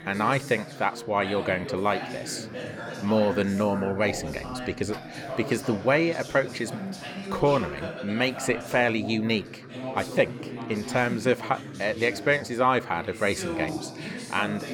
and I think that's why you're going to like this more than normal racing games because because the way it approaches cornering makes it fairly unique. I think, in terms of uh, the experiences I've had of racing games, and